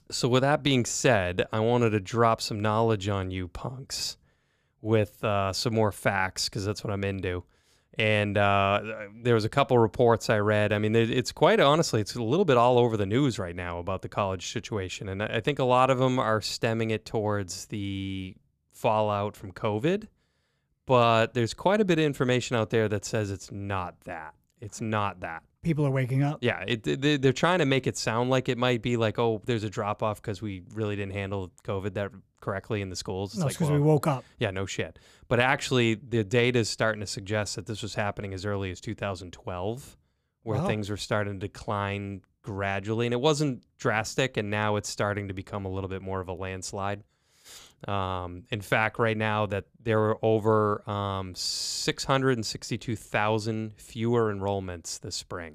So with that being said, I wanted to drop some knowledge on you punks, with uh, some more facts, because that's what I'm into and uh, there was a couple of reports i read i mean it's quite honestly it's a little bit all over the news right now about the college situation and i think a lot of them are stemming it towards the fallout from covid but there's quite a bit of information out there that says it's not that it's not that people are waking up yeah it, they're trying to make it sound like it might be like oh there's a drop-off because we really didn't handle covid that Correctly in the schools. It's no, because like, we woke up. Yeah, no shit. But actually, the data is starting to suggest that this was happening as early as 2012, where well, things were starting to decline gradually, and it wasn't drastic. And now it's starting to become a little bit more of a landslide. Um, in fact, right now, that there were over um, 662,000 fewer enrollments this